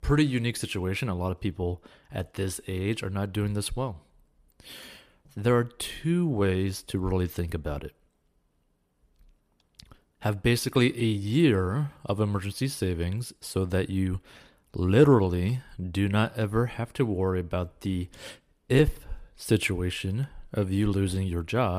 pretty unique situation. A lot of people at this age are not doing this well. There are two ways to really think about it have basically a year of emergency savings so that you literally do not ever have to worry about the if situation of you losing your